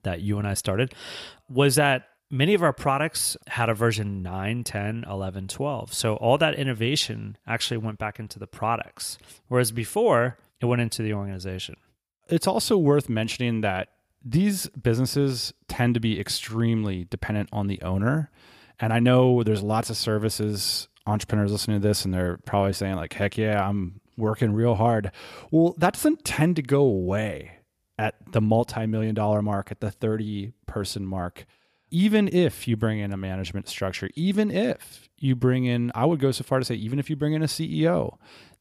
that you and I started was that many of our products had a version 9, 10, 11, 12. So all that innovation actually went back into the products, whereas before it went into the organization. It's also worth mentioning that. These businesses tend to be extremely dependent on the owner. And I know there's lots of services, entrepreneurs listening to this, and they're probably saying, like, heck yeah, I'm working real hard. Well, that doesn't tend to go away at the multi million dollar mark, at the 30 person mark. Even if you bring in a management structure, even if you bring in, I would go so far to say, even if you bring in a CEO,